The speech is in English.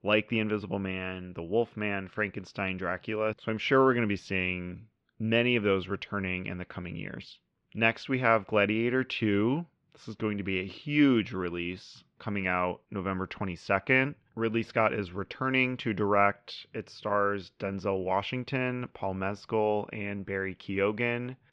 like The Invisible Man, The Wolfman, Frankenstein, Dracula. So I'm sure we're going to be seeing many of those returning in the coming years. Next, we have Gladiator 2. This is going to be a huge release coming out November 22nd. Ridley Scott is returning to direct it stars Denzel Washington, Paul Mescal and Barry Keoghan.